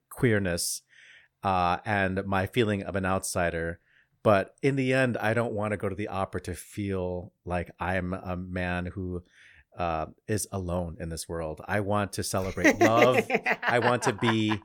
queerness uh and my feeling of an outsider but in the end i don't want to go to the opera to feel like i'm a man who uh, is alone in this world i want to celebrate love i want to be